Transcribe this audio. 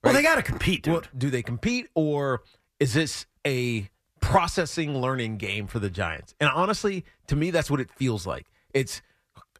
Well, they gotta compete, dude. Well, Do they compete or is this a processing learning game for the giants. And honestly, to me that's what it feels like. It's